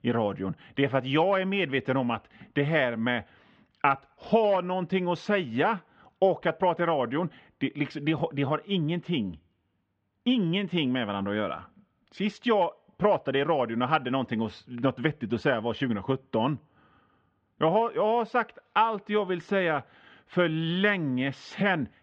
i radion. Det är för att jag är medveten om att det här med att ha någonting att säga och att prata i radion, det, liksom, det, har, det har ingenting ingenting med varandra att göra. Sist jag pratade i radion och hade något vettigt att säga var 2017. Jag har, jag har sagt allt jag vill säga för länge sen,